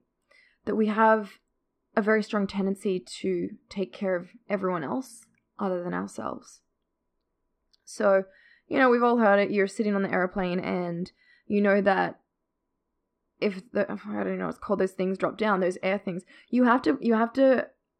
that we have a very strong tendency to take care of everyone else other than ourselves so you know we've all heard it you're sitting on the airplane and you know that if the i don't know what it's called those things drop down those air things you have to you have to